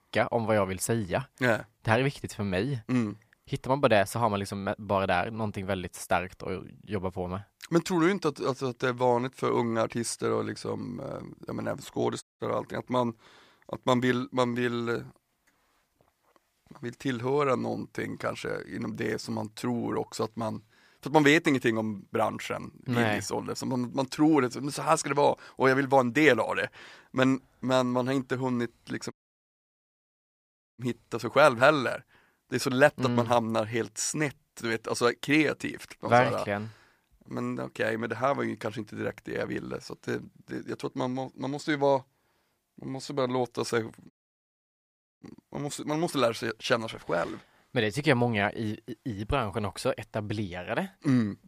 om vad jag vill säga. Nej. Det här är viktigt för mig. Mm. Hittar man bara det så har man liksom bara där någonting väldigt starkt att jobba på med. Men tror du inte att, att, att det är vanligt för unga artister och liksom, ja men även skådisar och allting, att man, att man vill, man vill man vill tillhöra någonting kanske inom det som man tror också att man, för att man vet ingenting om branschen Nej. i en viss ålder, så man, man tror att så här ska det vara, och jag vill vara en del av det. Men, men man har inte hunnit liksom hitta sig själv heller. Det är så lätt mm. att man hamnar helt snett, du vet, alltså kreativt. Verkligen. Såhär. Men okej, okay, men det här var ju kanske inte direkt det jag ville, så att det, det, jag tror att man, må, man måste ju vara, man måste bara låta sig, man måste, man måste lära sig känna sig själv. Men det tycker jag många i, i, i branschen också, etablerade, mm.